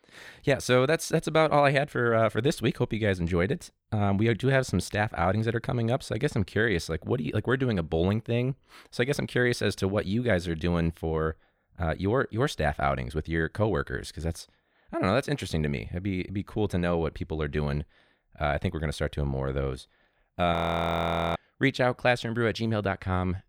yeah. So that's that's about all I had for uh, for this week. Hope you guys enjoyed it. Um, we do have some staff outings that are coming up, so I guess I'm curious. Like, what do you like? We're doing a bowling thing, so I guess I'm curious as to what you guys are doing for uh, your your staff outings with your coworkers, because that's I don't know. That's interesting to me. It'd be it'd be cool to know what people are doing. Uh, I think we're gonna start doing more of those. Um, Reach out classroombrew at gmail.com